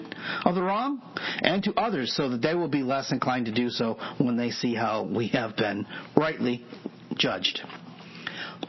of the wrong and to others so that they will be less inclined to do so when they see how we have been rightly judged